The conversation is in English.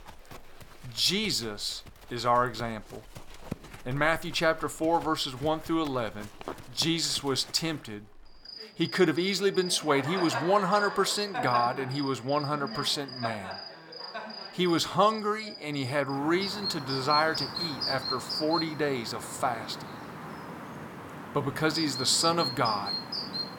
Jesus is our example. In Matthew chapter 4, verses 1 through 11, Jesus was tempted. He could have easily been swayed. He was 100% God and he was 100% man. He was hungry and he had reason to desire to eat after 40 days of fasting. But because he is the Son of God,